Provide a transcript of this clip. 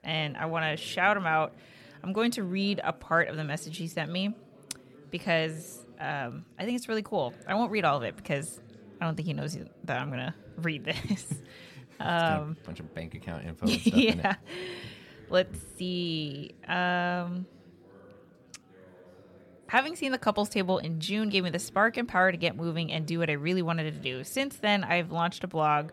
And I want to shout him out. I'm going to read a part of the message he sent me because um, I think it's really cool. I won't read all of it because I don't think he knows that I'm going to read this. Um, A bunch of bank account info. Yeah. Let's see. Um, Having seen the couple's table in June gave me the spark and power to get moving and do what I really wanted to do. Since then, I've launched a blog,